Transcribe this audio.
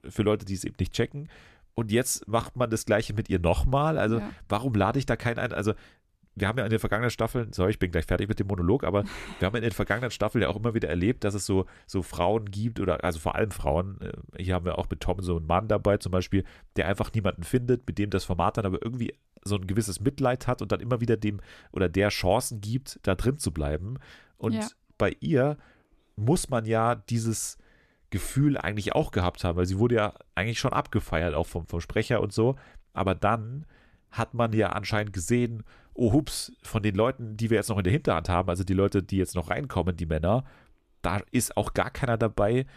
für Leute, die es eben nicht checken. Und jetzt macht man das Gleiche mit ihr nochmal. Also ja. warum lade ich da keinen ein? Also wir haben ja in der vergangenen Staffeln, sorry, ich bin gleich fertig mit dem Monolog, aber wir haben in der vergangenen Staffel ja auch immer wieder erlebt, dass es so, so Frauen gibt oder also vor allem Frauen. Hier haben wir auch mit Tom so einen Mann dabei, zum Beispiel, der einfach niemanden findet, mit dem das Format dann aber irgendwie so ein gewisses Mitleid hat und dann immer wieder dem oder der Chancen gibt, da drin zu bleiben. Und ja. bei ihr muss man ja dieses Gefühl eigentlich auch gehabt haben, weil sie wurde ja eigentlich schon abgefeiert auch vom, vom Sprecher und so. Aber dann hat man ja anscheinend gesehen Oh, hups, von den Leuten, die wir jetzt noch in der Hinterhand haben, also die Leute, die jetzt noch reinkommen, die Männer, da ist auch gar keiner dabei,